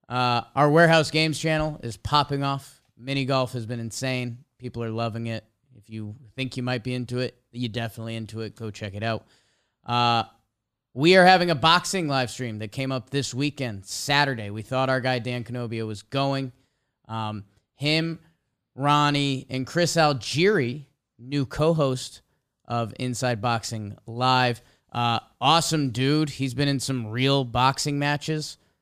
our Warehouse Games channel is popping off. Mini Golf has been insane. People are loving it. If you think you might be into it, you're definitely into it. Go check it out. Uh, we are having a boxing live stream that came up this weekend, Saturday. We thought our guy Dan Canovia was going. Um, him, Ronnie, and Chris Algieri, new co-host of Inside Boxing Live. Uh, awesome dude. He's been in some real boxing matches.